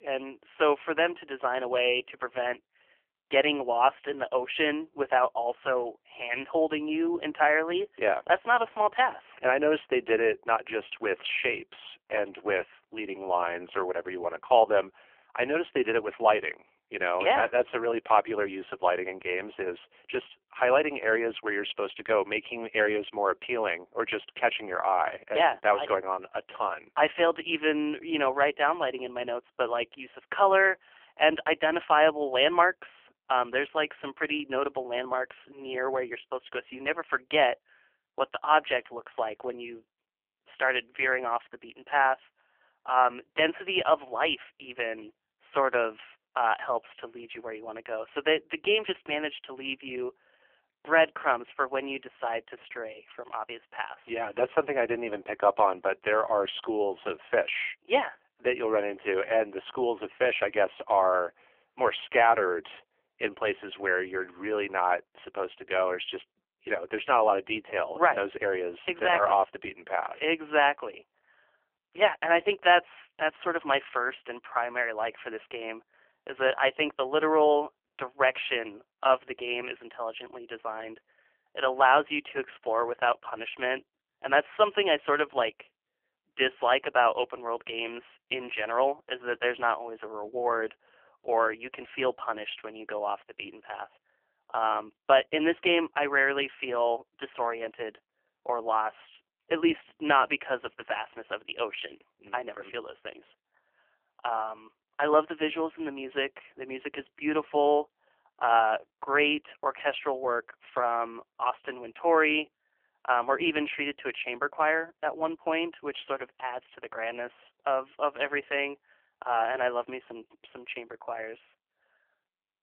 And so for them to design a way to prevent getting lost in the ocean without also hand holding you entirely. Yeah. That's not a small task. And I noticed they did it not just with shapes and with leading lines or whatever you want to call them. I noticed they did it with lighting. You know, yeah. and that, that's a really popular use of lighting in games is just highlighting areas where you're supposed to go, making areas more appealing, or just catching your eye. And yeah. that was I, going on a ton. I failed to even, you know, write down lighting in my notes, but like use of color and identifiable landmarks. Um, there's like some pretty notable landmarks near where you're supposed to go. So you never forget what the object looks like when you started veering off the beaten path. Um, density of life, even sort of. Uh, helps to lead you where you want to go. So the the game just managed to leave you breadcrumbs for when you decide to stray from obvious paths. Yeah, that's something I didn't even pick up on, but there are schools of fish. Yeah. that you'll run into and the schools of fish I guess are more scattered in places where you're really not supposed to go or it's just, you know, there's not a lot of detail right. in those areas exactly. that are off the beaten path. Exactly. Yeah, and I think that's that's sort of my first and primary like for this game. Is that I think the literal direction of the game is intelligently designed. It allows you to explore without punishment, and that's something I sort of like. Dislike about open world games in general is that there's not always a reward, or you can feel punished when you go off the beaten path. Um, but in this game, I rarely feel disoriented or lost. At least not because of the vastness of the ocean. Mm-hmm. I never feel those things. Um i love the visuals and the music the music is beautiful uh, great orchestral work from austin wintory um, we're even treated to a chamber choir at one point which sort of adds to the grandness of, of everything uh, and i love me some some chamber choirs